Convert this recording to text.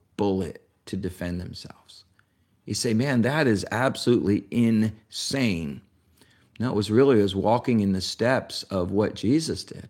bullet to defend themselves. You say, man, that is absolutely insane. No, it was really as walking in the steps of what Jesus